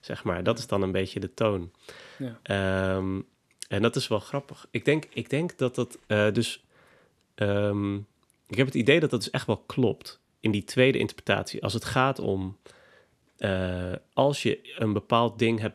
zeg maar. Dat is dan een beetje de toon. Ja. Um, en dat is wel grappig. Ik denk, ik denk dat dat uh, dus... Um, ik heb het idee dat dat dus echt wel klopt in die tweede interpretatie. Als het gaat om, als je een bepaald ding